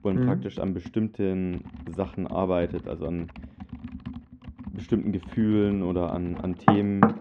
wo man mhm. praktisch an bestimmten Sachen arbeitet. Also an bestimmten Gefühlen oder an, an Themen